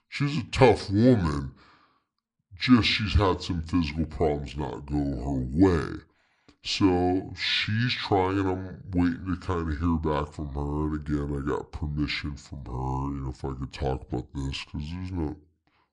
She's a tough woman. Just she's had some physical problems not go her way. So she's trying, and I'm waiting to kind of hear back from her. And again, I got permission from her, you know, if I could talk about this, because there's no